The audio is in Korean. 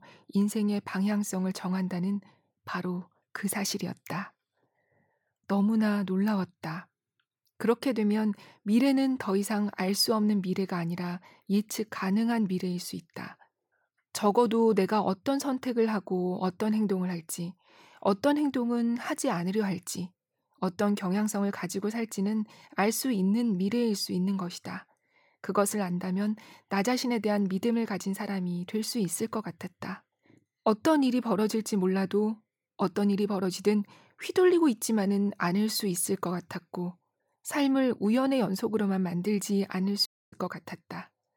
인생의 방향성을 정한다는 바로 그 사실이었다. 너무나 놀라웠다. 그렇게 되면 미래는 더 이상 알수 없는 미래가 아니라 예측 가능한 미래일 수 있다. 적어도 내가 어떤 선택을 하고 어떤 행동을 할지, 어떤 행동은 하지 않으려 할지, 어떤 경향성을 가지고 살지는 알수 있는 미래일 수 있는 것이다. 그것을 안다면 나 자신에 대한 믿음을 가진 사람이 될수 있을 것 같았다. 어떤 일이 벌어질지 몰라도 어떤 일이 벌어지든 휘둘리고 있지만은 않을 수 있을 것 같았고, 삶을 우연의 연속으로만 만들지 않을 수 있을 것 같았다.